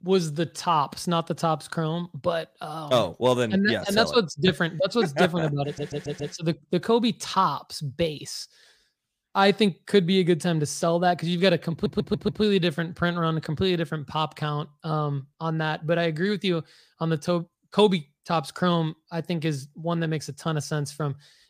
was the tops not the tops chrome but um, oh well then and, that, yeah, and that's it. what's different that's what's different about it so the, the kobe tops base i think could be a good time to sell that because you've got a completely different print run a completely different pop count um on that but i agree with you on the to- kobe Tops Chrome, I think, is one that makes a ton of sense. From